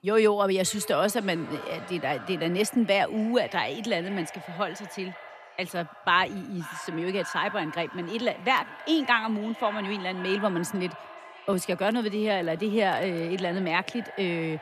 Jo, jo. Og jeg synes da også, at man... Det er da næsten hver uge, at der er et eller andet, man skal forholde sig til. Altså, bare i, som jo ikke er et cyberangreb, men et eller andet, hver en gang om ugen får man jo en eller anden mail, hvor man sådan lidt vi skal jeg gøre noget ved det her, eller det her øh, et eller andet mærkeligt? Øh,